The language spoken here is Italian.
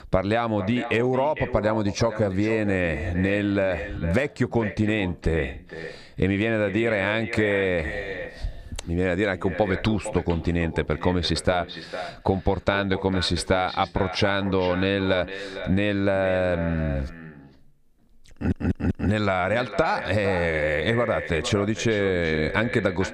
Parliamo di Europa, parliamo di ciò che avviene nel vecchio continente e mi viene da dire anche. Mi viene a dire anche un po' vetusto continente per come si sta comportando e come si sta approcciando nel... nel um... Nella realtà, e eh, eh, guardate, ce lo dice anche